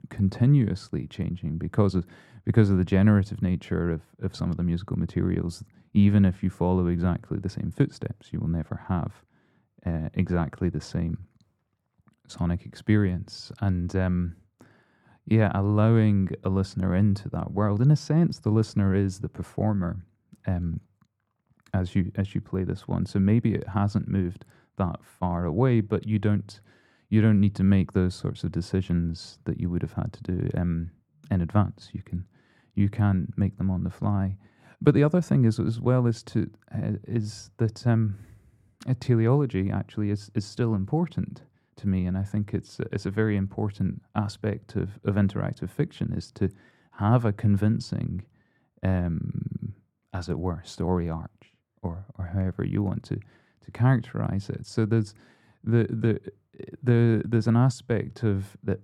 continuously changing because of, because of the generative nature of of some of the musical materials, even if you follow exactly the same footsteps, you will never have uh, exactly the same sonic experience. And um, yeah, allowing a listener into that world. In a sense, the listener is the performer, um, as you as you play this one. So maybe it hasn't moved that far away but you don't you don't need to make those sorts of decisions that you would have had to do um in advance you can you can make them on the fly but the other thing is as well as to uh, is that um a teleology actually is is still important to me and I think it's it's a very important aspect of, of interactive fiction is to have a convincing um as it were story arch or, or however you want to. To characterize it, so there's the the the there's an aspect of that